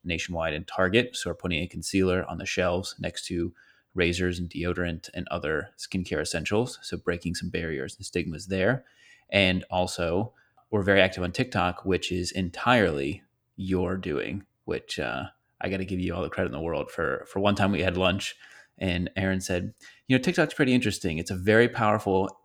nationwide in target so we're putting a concealer on the shelves next to razors and deodorant and other skincare essentials so breaking some barriers and stigmas there and also we're very active on tiktok which is entirely your doing which uh, i gotta give you all the credit in the world for for one time we had lunch and aaron said you know tiktok's pretty interesting it's a very powerful